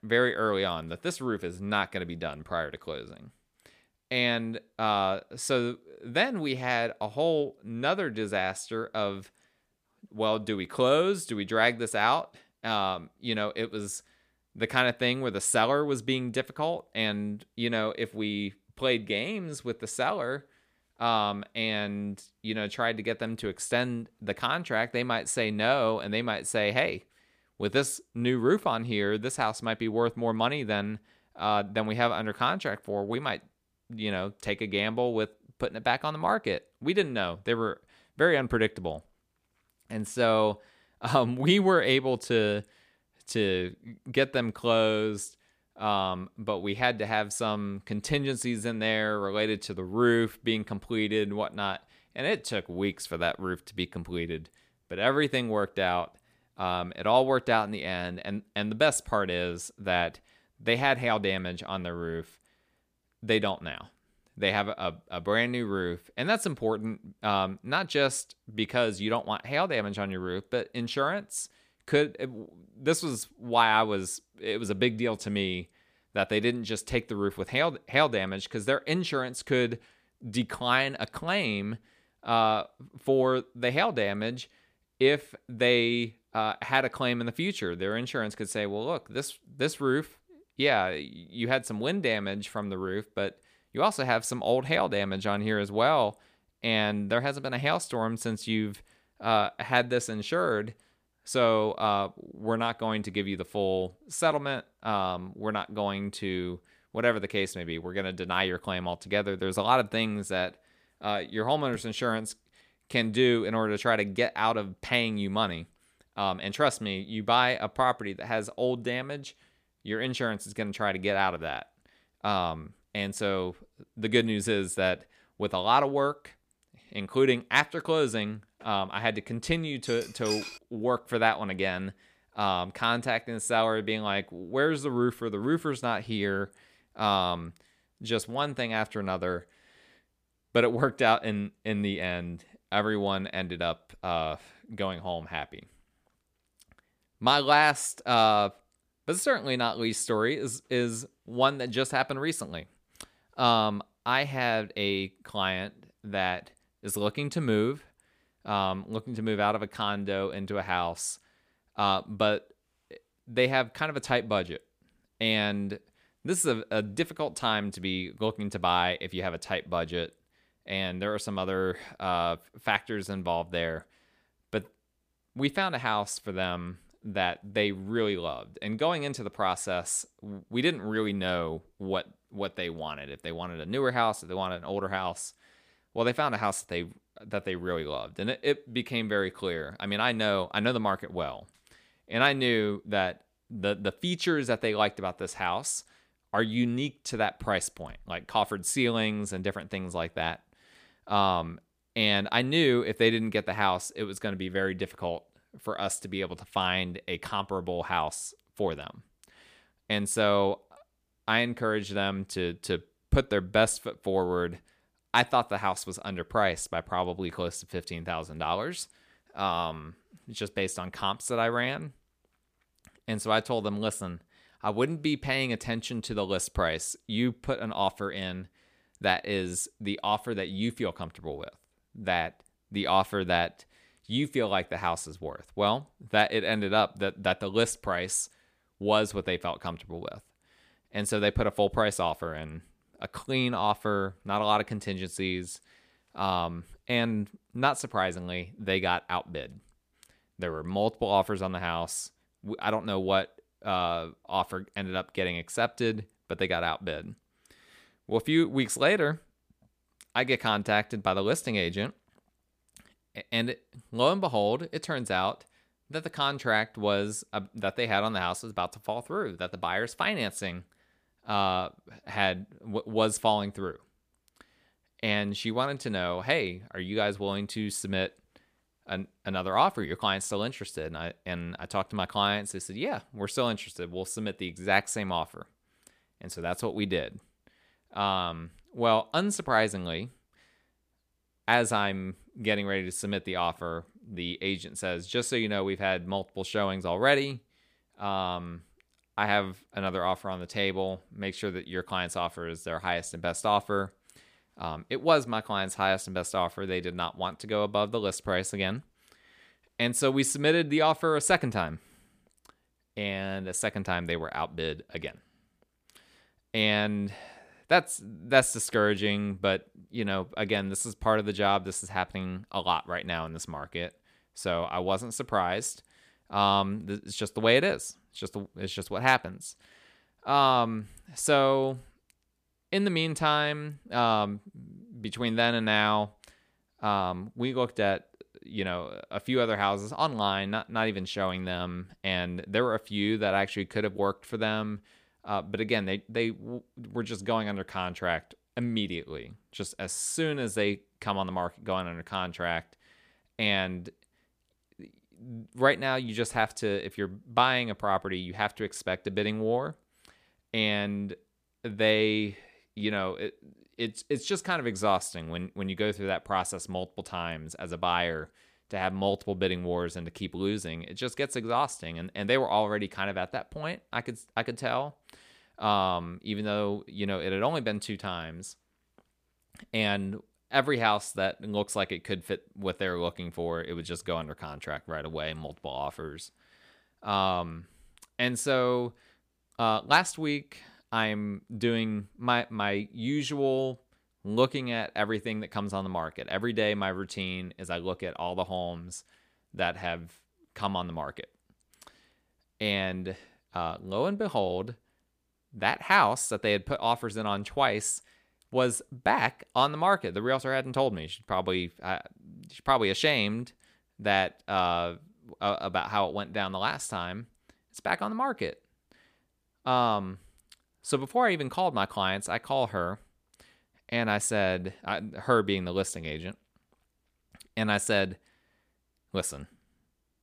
very early on that this roof is not going to be done prior to closing, and uh, so then we had a whole nother disaster of well, do we close? Do we drag this out? Um, you know, it was the kind of thing where the seller was being difficult, and you know, if we played games with the seller, um, and you know, tried to get them to extend the contract, they might say no, and they might say, hey. With this new roof on here, this house might be worth more money than uh, than we have under contract for. We might, you know, take a gamble with putting it back on the market. We didn't know they were very unpredictable, and so um, we were able to to get them closed, um, but we had to have some contingencies in there related to the roof being completed and whatnot. And it took weeks for that roof to be completed, but everything worked out. Um, it all worked out in the end and and the best part is that they had hail damage on their roof. They don't now. They have a, a brand new roof and that's important um, not just because you don't want hail damage on your roof, but insurance could it, this was why I was it was a big deal to me that they didn't just take the roof with hail, hail damage because their insurance could decline a claim uh, for the hail damage if they, uh, had a claim in the future. Their insurance could say, well, look this this roof, yeah, you had some wind damage from the roof, but you also have some old hail damage on here as well. and there hasn't been a hail storm since you've uh, had this insured. So uh, we're not going to give you the full settlement. Um, we're not going to, whatever the case may be, we're going to deny your claim altogether. There's a lot of things that uh, your homeowner's insurance can do in order to try to get out of paying you money. Um, and trust me, you buy a property that has old damage, your insurance is going to try to get out of that. Um, and so the good news is that with a lot of work, including after closing, um, i had to continue to, to work for that one again, um, contacting the seller, being like, where's the roofer? the roofer's not here. Um, just one thing after another. but it worked out in, in the end. everyone ended up uh, going home happy. My last, uh, but certainly not least, story is, is one that just happened recently. Um, I have a client that is looking to move, um, looking to move out of a condo into a house, uh, but they have kind of a tight budget. And this is a, a difficult time to be looking to buy if you have a tight budget. And there are some other uh, factors involved there. But we found a house for them that they really loved and going into the process we didn't really know what what they wanted if they wanted a newer house if they wanted an older house well they found a house that they that they really loved and it, it became very clear I mean I know I know the market well and I knew that the the features that they liked about this house are unique to that price point like coffered ceilings and different things like that um, and I knew if they didn't get the house it was going to be very difficult for us to be able to find a comparable house for them and so i encouraged them to, to put their best foot forward i thought the house was underpriced by probably close to $15000 um, just based on comps that i ran and so i told them listen i wouldn't be paying attention to the list price you put an offer in that is the offer that you feel comfortable with that the offer that you feel like the house is worth? Well, that it ended up that that the list price was what they felt comfortable with. And so they put a full price offer in, a clean offer, not a lot of contingencies um, and not surprisingly, they got outbid. There were multiple offers on the house. I don't know what uh, offer ended up getting accepted, but they got outbid. Well, a few weeks later, I get contacted by the listing agent. And lo and behold, it turns out that the contract was uh, that they had on the house was about to fall through, that the buyer's financing uh, had w- was falling through. And she wanted to know hey, are you guys willing to submit an- another offer? Your client's still interested. And I, and I talked to my clients. They said, yeah, we're still interested. We'll submit the exact same offer. And so that's what we did. Um, well, unsurprisingly, as I'm getting ready to submit the offer, the agent says, Just so you know, we've had multiple showings already. Um, I have another offer on the table. Make sure that your client's offer is their highest and best offer. Um, it was my client's highest and best offer. They did not want to go above the list price again. And so we submitted the offer a second time. And a second time, they were outbid again. And that's that's discouraging. But, you know, again, this is part of the job. This is happening a lot right now in this market. So I wasn't surprised. Um, it's just the way it is. It's just the, it's just what happens. Um, so in the meantime, um, between then and now, um, we looked at, you know, a few other houses online, not, not even showing them. And there were a few that actually could have worked for them. Uh, but again, they, they w- were just going under contract immediately, just as soon as they come on the market, going under contract. And right now you just have to, if you're buying a property, you have to expect a bidding war. And they, you know, it, it's it's just kind of exhausting when when you go through that process multiple times as a buyer, to have multiple bidding wars and to keep losing. It just gets exhausting. And and they were already kind of at that point, I could I could tell. Um, even though you know it had only been two times. And every house that looks like it could fit what they're looking for, it would just go under contract right away, multiple offers. Um and so uh last week I'm doing my my usual. Looking at everything that comes on the market. every day my routine is I look at all the homes that have come on the market. And uh, lo and behold, that house that they had put offers in on twice was back on the market. The realtor hadn't told me she probably uh, she's probably ashamed that uh, uh, about how it went down the last time. it's back on the market. Um, so before I even called my clients, I call her. And I said, I, her being the listing agent. And I said, "Listen,